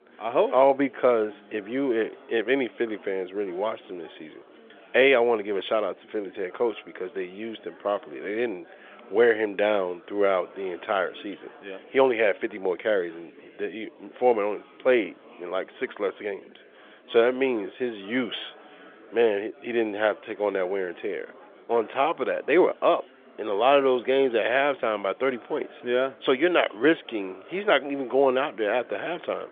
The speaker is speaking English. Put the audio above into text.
I hope. All because if you, if any Philly fans really watched him this season, a, I want to give a shout out to Philly's head coach because they used him properly. They didn't wear him down throughout the entire season. Yeah. he only had fifty more carries, and the Foreman only played in like six less games. So that means his use, man. He didn't have to take on that wear and tear. On top of that, they were up in a lot of those games at halftime by thirty points. Yeah. So you're not risking. He's not even going out there after